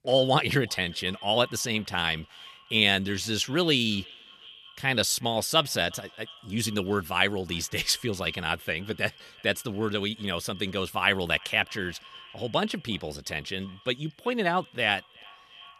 all want your attention, all at the same time, and there's this really kind of small subset. I, I, using the word "viral" these days feels like an odd thing, but that—that's the word that we, you know, something goes viral that captures a whole bunch of people's attention. But you pointed out that,